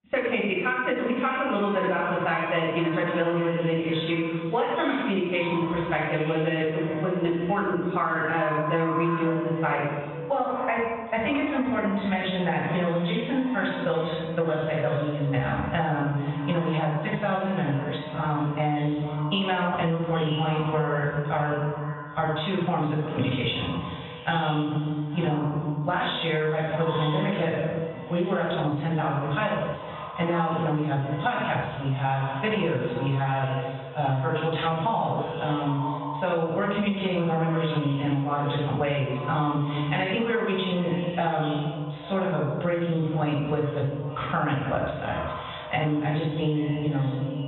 So, Casey, talk to us. We talked a little bit about the fact that you know, searchability was a big issue. What, from a communications perspective, was a was an important part of the redo of the site? Well, I. Th- I think it's important to mention that, you know, when Jason first built the website that we use now, um, you know, we had 6,000 members um, and email and reporting point were our our two forms of communication. Um, you know, last year, right before the pandemic hit, we were up to almost 10,000 pilots. And now, you know, we have the podcast, we have videos, we have uh, virtual town halls. Um, so we're communicating with our members in, in a lot of different ways. Um, and I think we were reaching... Um sort of a breaking point with the current website, and I just mean you know